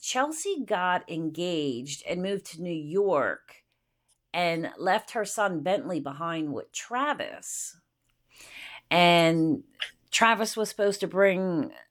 Chelsea got engaged and moved to New York and left her son Bentley behind with Travis. And Travis was supposed to bring